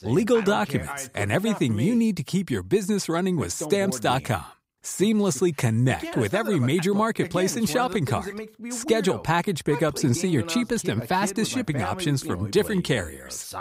legal documents, and everything you need to keep your business running with Stamps.com seamlessly connect with every major marketplace and shopping cart. Schedule package pickups and see your cheapest and fastest shipping options from different carriers.